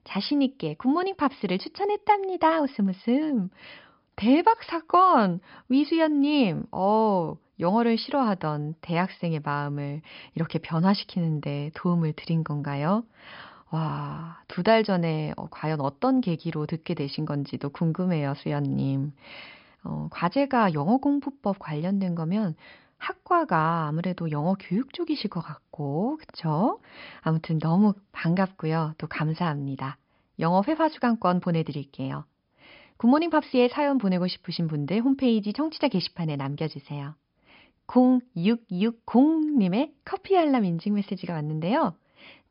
자신있게 굿모닝팝스를 추천했답니다. 웃음 웃음 대박 사건! 위수연님, 어 영어를 싫어하던 대학생의 마음을 이렇게 변화시키는데 도움을 드린 건가요? 와두달 전에 과연 어떤 계기로 듣게 되신 건지도 궁금해요 수연님. 어, 과제가 영어 공부법 관련된 거면 학과가 아무래도 영어 교육 쪽이실 것 같고 그렇 아무튼 너무 반갑고요 또 감사합니다. 영어 회화 수강권 보내드릴게요. 굿모닝 팝스의 사연 보내고 싶으신 분들 홈페이지 청취자 게시판에 남겨주세요. 0660님의 커피 알람 인증 메시지가 왔는데요.